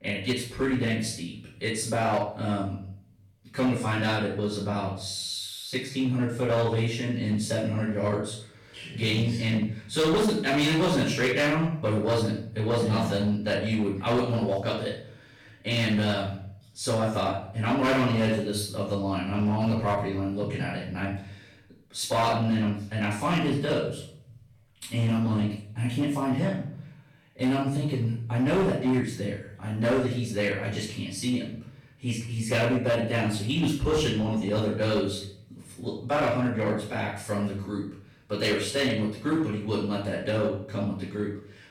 and it gets pretty dang steep it's about um come to find out it was about 1600 foot elevation and 700 yards Jeez. Gain. And so it wasn't, I mean, it wasn't straight down, but it wasn't, it was yeah. nothing that you would, I wouldn't want to walk up it. And uh, so I thought, and I'm right on the edge of this, of the line. I'm on mm-hmm. the property line looking at it and I'm spotting and I'm, and I find his does. And I'm like, I can't find him. And I'm thinking, I know that deer's there. I know that he's there. I just can't see him. He's, he's got to be bedded down. So he was pushing one of the other does about a hundred yards back from the group. But they were staying with the group, but he wouldn't let that doe come with the group.